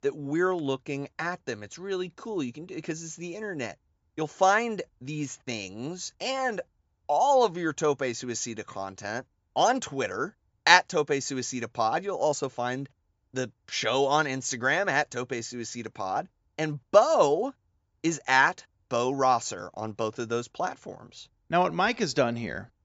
that we're looking at them. It's really cool. You can do because it it's the internet. You'll find these things and all of your Tope Suicida content on Twitter at Tope Suicida Pod. You'll also find the show on Instagram at Tope Suicida Pod. And Bo is at Bo Rosser on both of those platforms. Now what Mike has done here,